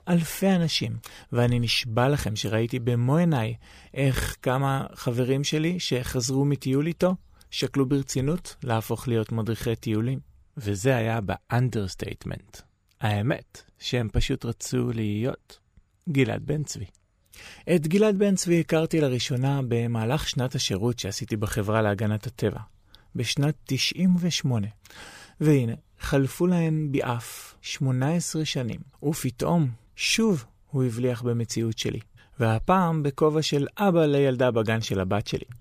אלפי אנשים, ואני נשבע לכם שראיתי במו עיניי איך כמה חברים שלי שחזרו מטיול איתו שקלו ברצינות להפוך להיות מדריכי טיולים, וזה היה באנדרסטייטמנט. האמת שהם פשוט רצו להיות גלעד בן צבי. את גלעד בן צבי הכרתי לראשונה במהלך שנת השירות שעשיתי בחברה להגנת הטבע, בשנת 98. והנה, חלפו להן ביעף 18 שנים, ופתאום, שוב, הוא הבליח במציאות שלי. והפעם, בכובע של אבא לילדה בגן של הבת שלי.